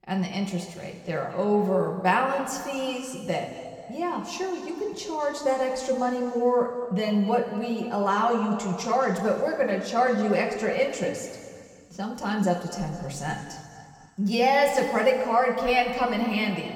and the interest rate. There are overbalance fees that yeah, sure, you can charge that extra money more than what we allow you to charge, but we're going to charge you extra interest, sometimes up to 10%. Yes, a credit card can come in handy,